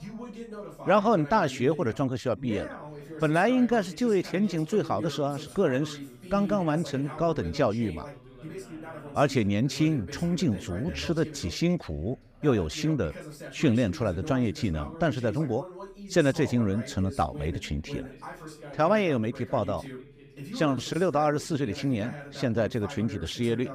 。然后你大学或者专科学校毕业了，本来应该是就业前景最好的时候、啊，是个人刚刚完成高等教育嘛，而且年轻、冲劲足，吃得起辛苦，又有新的训练出来的专业技能。但是在中国，现在这群人成了倒霉的群体了。台湾也有媒体报道，像十六到二十四岁的青年，现在这个群体的失业率